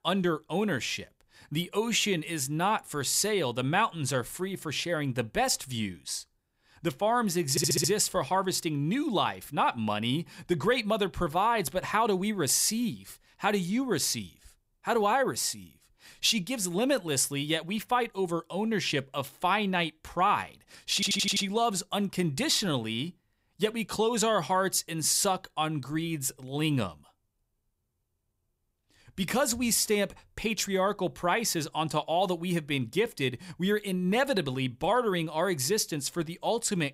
under ownership. The ocean is not for sale. The mountains are free for sharing the best views. The farms exist for harvesting new life, not money. The great mother provides, but how do we receive? How do you receive? How do I receive? She gives limitlessly, yet we fight over ownership of finite pride. She loves unconditionally, yet we close our hearts and suck on greed's lingam. Because we stamp patriarchal prices onto all that we have been gifted, we are inevitably bartering our existence for the